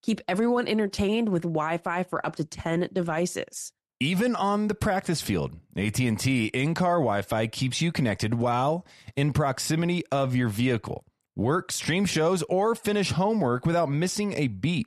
Keep everyone entertained with Wi-Fi for up to 10 devices. Even on the practice field, AT&T in-car Wi-Fi keeps you connected while in proximity of your vehicle. Work, stream shows, or finish homework without missing a beat.